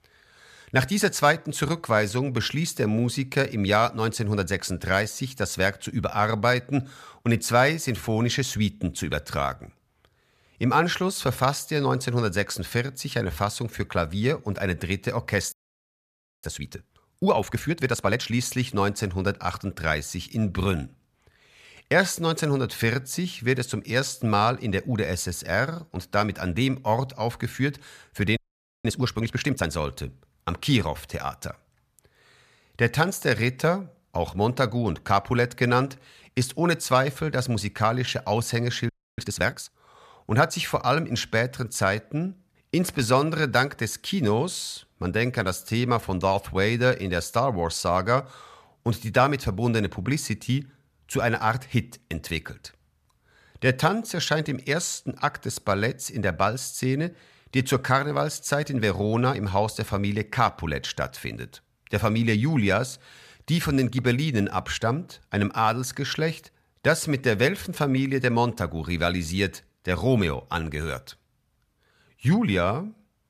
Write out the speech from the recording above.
Nach dieser zweiten Zurückweisung beschließt der Musiker im Jahr 1936 das Werk zu überarbeiten und in zwei sinfonische Suiten zu übertragen. Im Anschluss verfasst er 1946 eine Fassung für Klavier und eine dritte Orchestersuite. Uraufgeführt wird das Ballett schließlich 1938 in Brünn. Erst 1940 wird es zum ersten Mal in der UdSSR und damit an dem Ort aufgeführt, für den es ursprünglich bestimmt sein sollte am Kirov Theater. Der Tanz der Ritter, auch Montagu und Capulet genannt, ist ohne Zweifel das musikalische Aushängeschild des Werks und hat sich vor allem in späteren Zeiten, insbesondere dank des Kinos, man denkt an das Thema von Darth Vader in der Star Wars Saga und die damit verbundene Publicity, zu einer Art Hit entwickelt. Der Tanz erscheint im ersten Akt des Balletts in der Ballszene, die zur Karnevalszeit in Verona im Haus der Familie Capulet stattfindet. Der Familie Julias, die von den Ghibellinen abstammt, einem Adelsgeschlecht, das mit der Welfenfamilie der Montagu rivalisiert, der Romeo angehört. Julia,